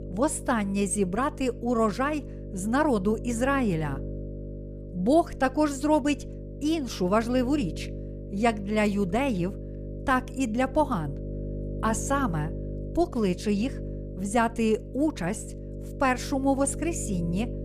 востаннє зібрати урожай з народу Ізраїля. Бог також зробить іншу важливу річ, як для юдеїв, так і для поган. А саме Покличе їх взяти участь в Першому Воскресінні